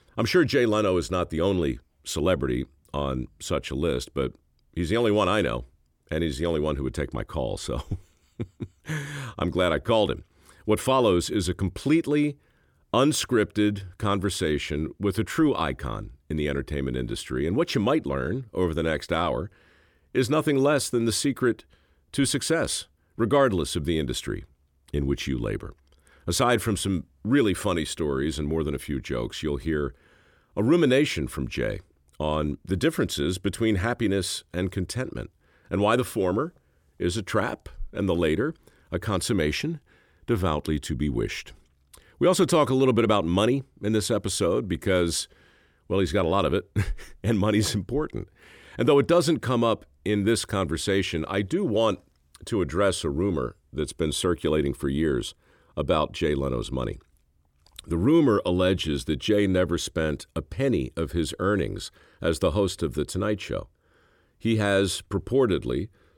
I'm sure Jay Leno is not the only celebrity on such a list, but he's the only one I know and he's the only one who would take my call, so I'm glad I called him. What follows is a completely unscripted conversation with a true icon in the entertainment industry, and what you might learn over the next hour is nothing less than the secret. To success, regardless of the industry in which you labor. Aside from some really funny stories and more than a few jokes, you'll hear a rumination from Jay on the differences between happiness and contentment and why the former is a trap and the later a consummation devoutly to be wished. We also talk a little bit about money in this episode because, well, he's got a lot of it and money's important. And though it doesn't come up in this conversation, I do want. To address a rumor that's been circulating for years about Jay Leno's money. The rumor alleges that Jay never spent a penny of his earnings as the host of The Tonight Show. He has purportedly